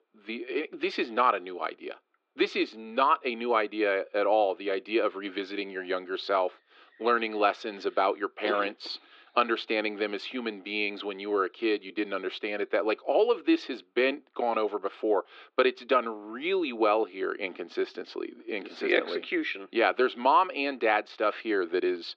It, this is not a new idea. This is not a new idea at all. The idea of revisiting your younger self, learning lessons about your parents, understanding them as human beings when you were a kid, you didn't understand it. That like all of this has been gone over before, but it's done really well here. Inconsistently, inconsistently. The execution. Yeah, there's mom and dad stuff here that is